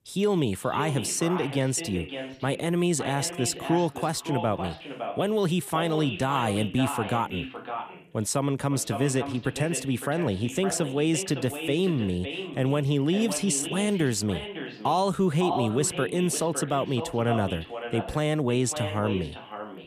Heal me, for I have sinned against you. My enemies ask this cruel question about me when will he finally die and be forgotten? When someone comes to visit, he pretends to be friendly. He thinks of ways to defame me, and when he leaves, he slanders me. All who hate me whisper insults about me to one another. They plan ways to harm me.